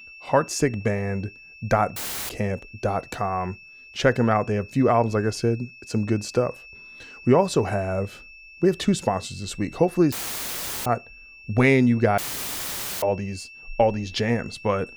HeartsickBand.bandcamp.com. Check them out; they have a few albums, like I said, it's some good stuff. We also have we have two sponsors this week. Hopefully, not weighing you guys all these all these jams, but